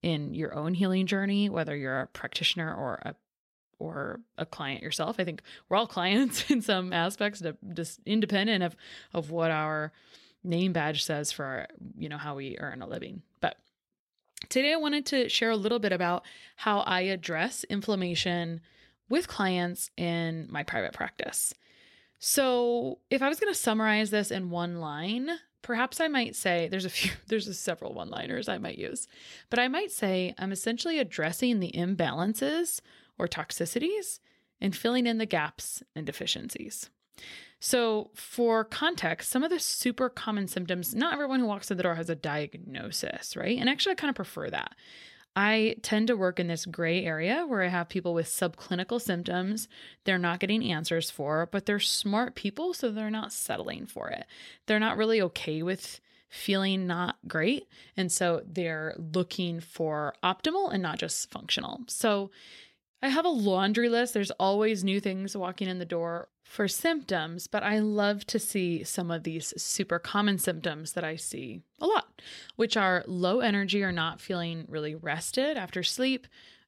in your own healing journey, whether you're a practitioner or a or a client yourself. I think we're all clients in some aspects, just independent of, of what our Name badge says for, you know, how we earn a living. But today I wanted to share a little bit about how I address inflammation with clients in my private practice. So if I was going to summarize this in one line, perhaps I might say there's a few, there's several one liners I might use, but I might say I'm essentially addressing the imbalances or toxicities and filling in the gaps and deficiencies. So, for context, some of the super common symptoms, not everyone who walks in the door has a diagnosis, right? And actually, I kind of prefer that. I tend to work in this gray area where I have people with subclinical symptoms they're not getting answers for, but they're smart people, so they're not settling for it. They're not really okay with feeling not great. And so they're looking for optimal and not just functional. So, I have a laundry list there's always new things walking in the door for symptoms but I love to see some of these super common symptoms that I see a lot which are low energy or not feeling really rested after sleep